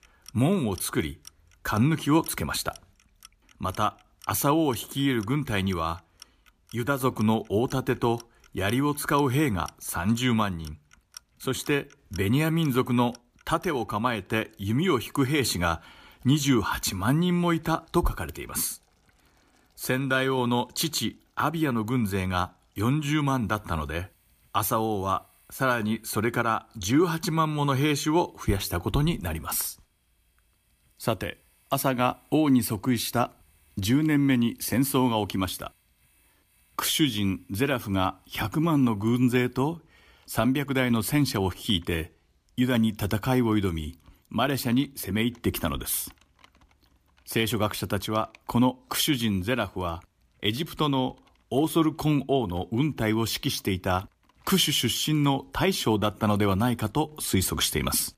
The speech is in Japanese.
、門を作り、缶抜きをつけました。また、アサ王を率いる軍隊には、ユダ族の大盾と槍を使う兵が30万人、そしてベニア民族の盾を構えて弓を引く兵士が28万人もいたと書かれています。仙台王の父アビアの軍勢が40万だったので、アサ王はさらにそれから18万もの兵士を増やしたことになります。さて、アサが王に即位した10年目に戦争が起きました。クシュ人ゼラフが100万の軍勢と300台の戦車を引いてユダに戦いを挑みマレシャに攻め入ってきたのです。聖書学者たちはこのクシュ人ゼラフはエジプトのオーソルコン王の運隊を指揮していたクシュ出身の大将だったのではないかと推測しています